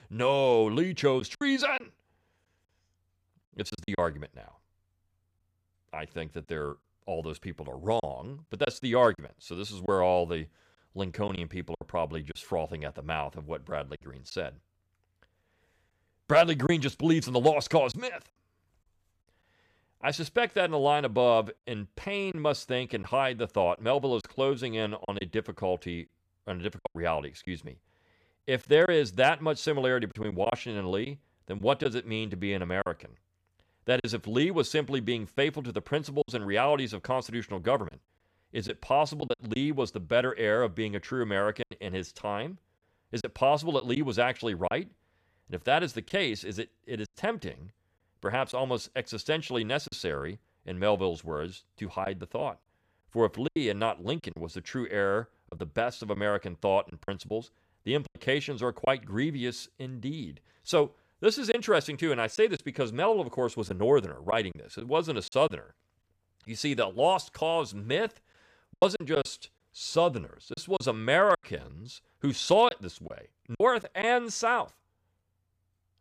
No, Lee chose treason. This is the argument now. I think that they're, all those people are wrong, but that's the argument. So this is where all the. Lincolnian people are probably just frothing at the mouth of what Bradley Green said. Bradley Green just believes in the lost cause myth. I suspect that in the line above, in pain must think and hide the thought. Melville is closing in on a difficulty, on a difficult reality. Excuse me. If there is that much similarity between Washington and Lee, then what does it mean to be an American? That is, if Lee was simply being faithful to the principles and realities of constitutional government. Is it possible that Lee was the better heir of being a true American in his time? Is it possible that Lee was actually right? And if that is the case, is it, it is tempting, perhaps almost existentially necessary, in Melville's words, to hide the thought. For if Lee and not Lincoln was the true heir of the best of American thought and principles, the implications are quite grievous indeed. So this is interesting, too. And I say this because Melville, of course, was a Northerner writing this, it wasn't a Southerner. You see, the lost cause myth wasn't just southerners this was americans who saw it this way north and south